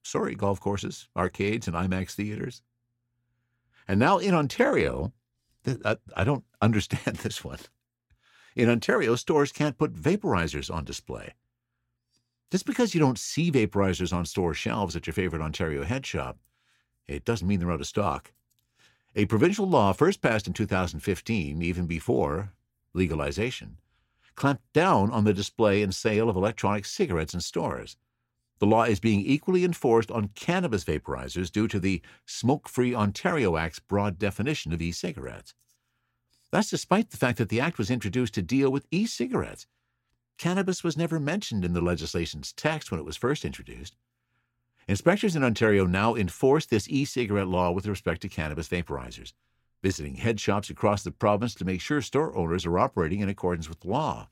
sorry, golf courses, arcades, and IMAX theaters. And now in Ontario, the, I, I don't. Understand this one. In Ontario, stores can't put vaporizers on display. Just because you don't see vaporizers on store shelves at your favorite Ontario head shop, it doesn't mean they're out of stock. A provincial law, first passed in 2015, even before legalization, clamped down on the display and sale of electronic cigarettes in stores. The law is being equally enforced on cannabis vaporizers due to the Smoke Free Ontario Act's broad definition of e cigarettes. That's despite the fact that the Act was introduced to deal with e cigarettes. Cannabis was never mentioned in the legislation's text when it was first introduced. Inspectors in Ontario now enforce this e cigarette law with respect to cannabis vaporizers, visiting head shops across the province to make sure store owners are operating in accordance with the law.